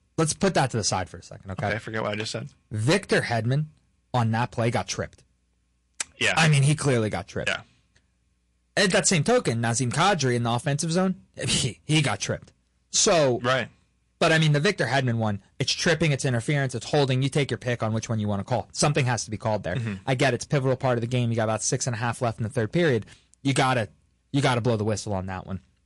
let's put that to the side for a second. Okay? okay, I forget what I just said. Victor Hedman on that play got tripped. Yeah, I mean he clearly got tripped. Yeah. At that same token, Nazim Kadri in the offensive zone, he he got tripped. So right, but I mean the Victor Hedman one. It's tripping, it's interference, it's holding. You take your pick on which one you want to call. Something has to be called there. Mm-hmm. I get it. it's pivotal part of the game. You got about six and a half left in the third period. You gotta, you gotta blow the whistle on that one.